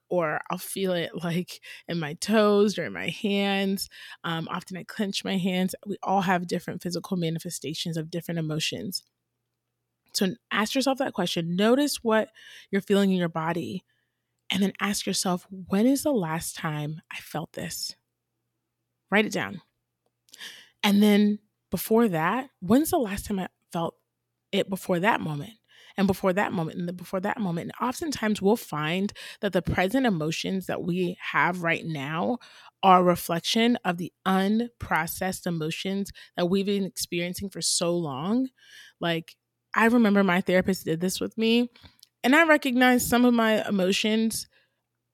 or I'll feel it like in my toes or in my hands. Um, often, I clench my hands. We all have different physical manifestations of different emotions. So, ask yourself that question. Notice what you're feeling in your body, and then ask yourself, When is the last time I felt this? Write it down. And then before that, when's the last time I felt it before that moment? And before that moment, and before that moment. And oftentimes we'll find that the present emotions that we have right now are a reflection of the unprocessed emotions that we've been experiencing for so long. Like, I remember my therapist did this with me, and I recognized some of my emotions